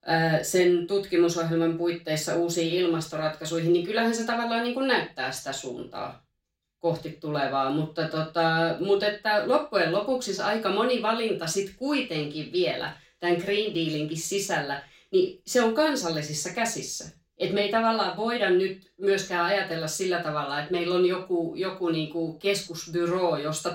sen tutkimusohjelman puitteissa uusiin ilmastoratkaisuihin, niin kyllähän se tavallaan niin kuin näyttää sitä suuntaa kohti tulevaa. Mutta, tota, mutta että loppujen lopuksi siis aika moni valinta sitten kuitenkin vielä tämän Green Dealinkin sisällä, niin se on kansallisissa käsissä. Että me ei tavallaan voida nyt myöskään ajatella sillä tavalla, että meillä on joku, joku niinku keskusbyro, josta